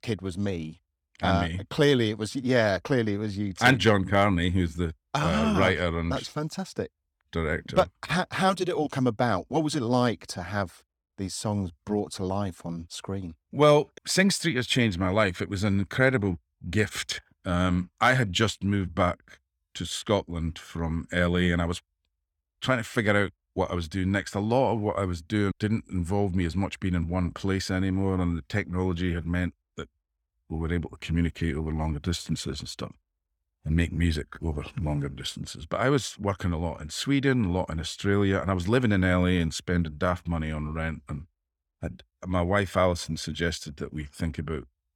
kid was me. And uh, me. Clearly, it was yeah. Clearly, it was you two. and John Carney, who's the uh, ah, writer and that's fantastic director. But how, how did it all come about? What was it like to have these songs brought to life on screen? Well, Sing Street has changed my life. It was an incredible gift. Um, I had just moved back to Scotland from LA, and I was trying to figure out what I was doing next. A lot of what I was doing didn't involve me as much being in one place anymore, and the technology had meant. We were able to communicate over longer distances and stuff and make music over longer distances. But I was working a lot in Sweden, a lot in Australia, and I was living in LA and spending daft money on rent. And I'd, my wife, Alison suggested that we think about